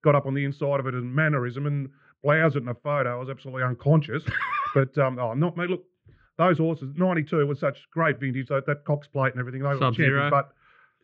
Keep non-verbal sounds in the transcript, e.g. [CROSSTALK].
got up on the inside of it in mannerism, and blows it in a photo, I was absolutely unconscious. [LAUGHS] But um, oh, not me. Look, those horses. Ninety-two was such great vintage. So, that Cox Plate and everything. Sub-zero, huh? Sub-zero is a year too, was not it? That